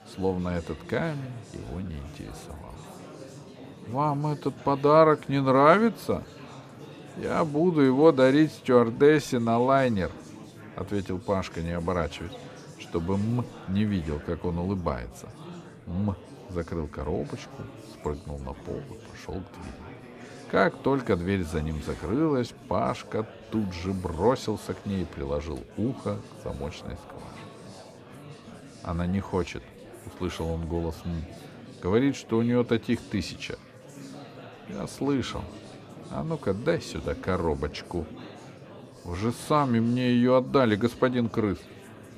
словно этот камень его не интересовал. — Вам этот подарок не нравится? — Я буду его дарить стюардессе на лайнер, — ответил Пашка, не оборачиваясь, чтобы М не видел, как он улыбается. М Закрыл коробочку, спрыгнул на пол и пошел к двери. Как только дверь за ним закрылась, Пашка тут же бросился к ней и приложил ухо к замочной скважине. Она не хочет, услышал он голос, м, говорит, что у нее таких тысяча. Я слышал. А ну-ка, дай сюда коробочку. Уже сами мне ее отдали, господин крыс.